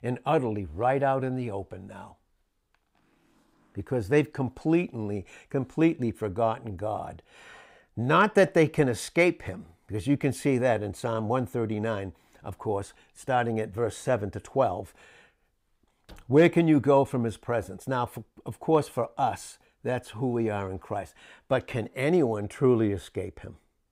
and utterly right out in the open now. because they've completely, completely forgotten God. Not that they can escape Him, because you can see that in Psalm 139, of course, starting at verse seven to 12. Where can you go from His presence? Now, for, of course for us. That's who we are in Christ. But can anyone truly escape him?